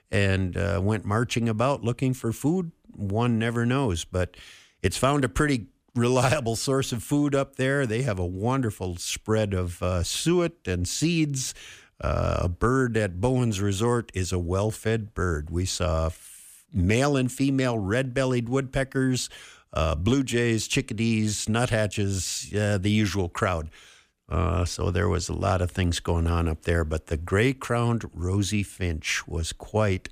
and uh, went marching about looking for food, one never knows. But it's found a pretty reliable source of food up there. They have a wonderful spread of uh, suet and seeds. Uh, a bird at Bowens Resort is a well fed bird. We saw f- male and female red bellied woodpeckers, uh, blue jays, chickadees, nuthatches, uh, the usual crowd. Uh, so there was a lot of things going on up there, but the gray crowned Rosie Finch was quite